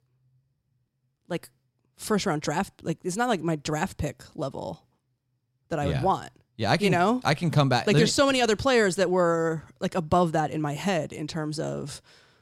like first round draft. Like it's not like my draft pick level that I yeah. would want. Yeah, I can you know I can come back. Like me- there's so many other players that were like above that in my head in terms of